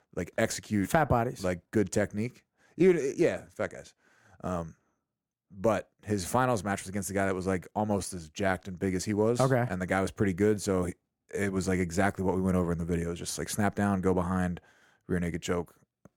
like execute fat bodies like good technique. He would, yeah, fat guys. Um, but his finals match was against a guy that was like almost as jacked and big as he was. Okay. And the guy was pretty good. So he, it was like exactly what we went over in the video was just like snap down, go behind, rear naked choke